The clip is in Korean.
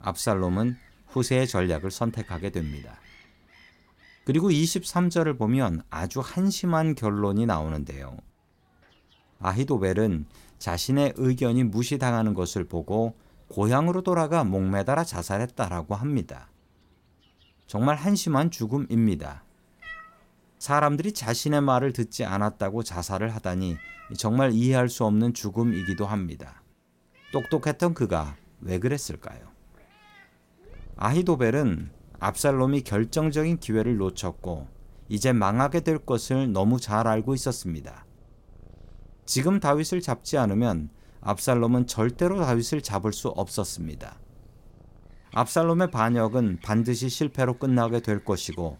압살롬은 후세의 전략을 선택하게 됩니다. 그리고 23절을 보면 아주 한심한 결론이 나오는데요. 아히도벨은 자신의 의견이 무시당하는 것을 보고 고향으로 돌아가 목매달아 자살했다라고 합니다. 정말 한심한 죽음입니다. 사람들이 자신의 말을 듣지 않았다고 자살을 하다니 정말 이해할 수 없는 죽음이기도 합니다. 똑똑했던 그가 왜 그랬을까요? 아히도벨은 압살롬이 결정적인 기회를 놓쳤고, 이제 망하게 될 것을 너무 잘 알고 있었습니다. 지금 다윗을 잡지 않으면 압살롬은 절대로 다윗을 잡을 수 없었습니다. 압살롬의 반역은 반드시 실패로 끝나게 될 것이고